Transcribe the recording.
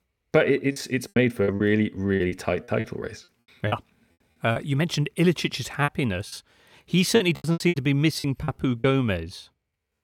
But it's it's made for a really really tight title race. Yeah, uh, you mentioned Iličić's happiness. He certainly doesn't seem to be missing Papu Gomez.